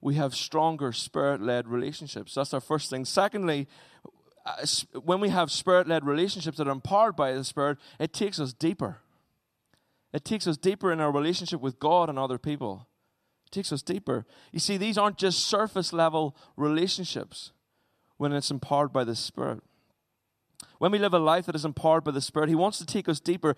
we have stronger Spirit led relationships. That's our first thing. Secondly, when we have Spirit led relationships that are empowered by the Spirit, it takes us deeper, it takes us deeper in our relationship with God and other people. Takes us deeper. You see, these aren't just surface level relationships when it's empowered by the Spirit. When we live a life that is empowered by the Spirit, He wants to take us deeper,